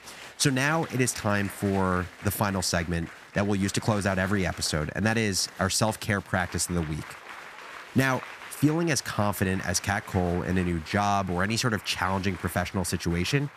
So now it is time for the final segment that we'll use to close out every episode, and that is our self care practice of the week. Now, feeling as confident as Kat Cole in a new job or any sort of challenging professional situation